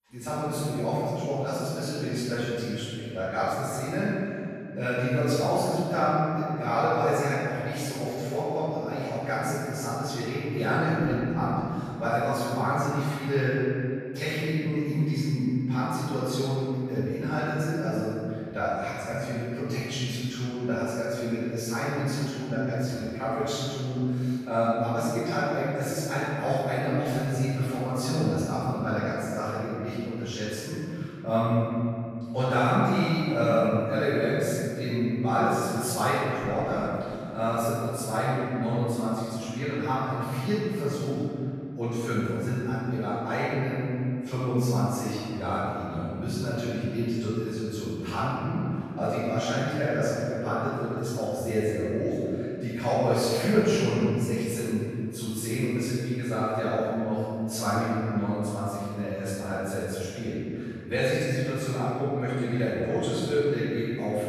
jetzt haben wir ein bisschen über die Offense gesprochen, lass uns ein bisschen über die Special Teams sprechen. Da gab es eine Szene, äh, die wir uns rausgesucht haben, äh, gerade weil sie halt auch nicht so oft vorkommt und eigentlich auch ganz interessant ist. Wir reden gerne über den Punt, weil einfach so wahnsinnig viele. Techniken in diesen Pan-Situationen äh, beinhaltet sind. Also da hat es ganz viel mit Protection zu tun. Da hat es ganz viel mit Assignment zu tun. Da hat ganz viel mit Coverage zu tun. Ähm, aber es gibt halt ein, es ist halt auch eine offensive Formation. Das darf man bei der ganzen Sache eben nicht unterschätzen. Ähm, und da haben die äh, LA Rams den Ball. Es ist im zweiten Quarter. Es äh, sind noch zwei Minuten 29 zu spielen und haben einen vierten Versuch und fünf und sind an ihrer eigenen 25 Yard Linie und müssen natürlich in dem Situation panten. Also die Wahrscheinlichkeit, dass auch gepantet wird, ist auch sehr sehr hoch. Die Cowboys führen schon 16 zu 10 und es sind wie gesagt ja auch nur noch zwei Minuten 29 in der ersten Halbzeit zu spielen. Wer sich die Situation angucken möchte wieder im Coachesfilm, der geht auf